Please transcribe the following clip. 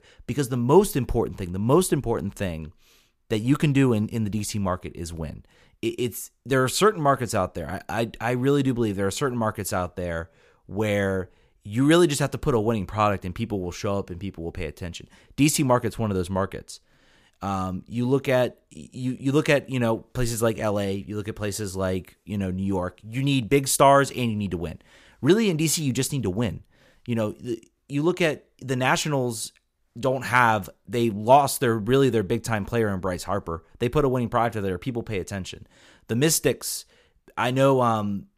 because the most important thing the most important thing that you can do in, in the DC market is win. It's there are certain markets out there. I, I, I really do believe there are certain markets out there where you really just have to put a winning product and people will show up and people will pay attention. DC market's one of those markets. Um, you look at you you look at you know places like LA. You look at places like you know New York. You need big stars and you need to win. Really in DC you just need to win. You know the, you look at the Nationals don't have they lost their really their big time player in Bryce Harper. They put a winning product out there, people pay attention. The Mystics, I know um